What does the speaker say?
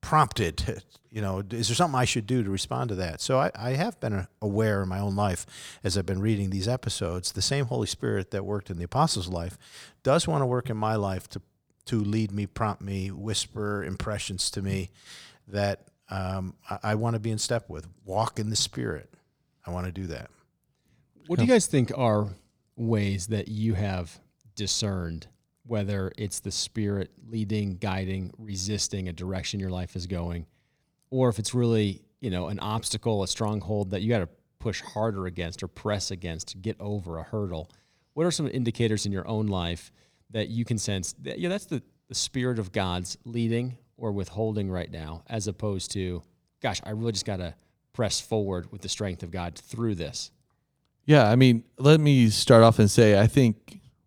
Prompted, you know, is there something I should do to respond to that? So, I, I have been a, aware in my own life as I've been reading these episodes, the same Holy Spirit that worked in the Apostles' life does want to work in my life to, to lead me, prompt me, whisper impressions to me that um, I, I want to be in step with, walk in the Spirit. I want to do that. What huh. do you guys think are ways that you have discerned? Whether it's the spirit leading, guiding, resisting a direction your life is going, or if it's really, you know, an obstacle, a stronghold that you gotta push harder against or press against to get over a hurdle. What are some indicators in your own life that you can sense that you know, that's the, the spirit of God's leading or withholding right now, as opposed to gosh, I really just gotta press forward with the strength of God through this? Yeah, I mean, let me start off and say I think